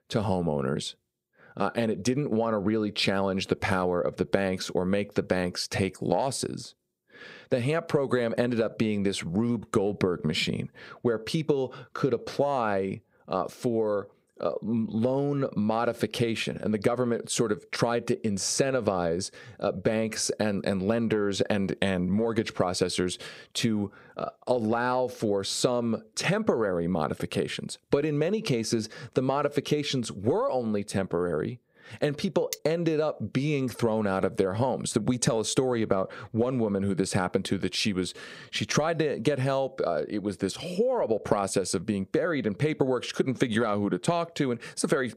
to homeowners, uh, and it didn't want to really challenge the power of the banks or make the banks take losses. The HAMP program ended up being this Rube Goldberg machine where people could apply uh, for uh, loan modification. And the government sort of tried to incentivize uh, banks and, and lenders and, and mortgage processors to uh, allow for some temporary modifications. But in many cases, the modifications were only temporary and people ended up being thrown out of their homes. We tell a story about one woman who this happened to that she was, she tried to get help. Uh, it was this horrible process of being buried in paperwork. She couldn't figure out who to talk to. And it's a very